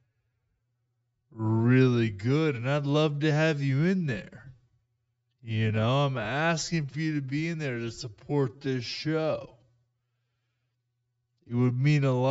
really good. And I'd love to have you in there. You know, I'm asking for you to be in there to support this show. It would mean a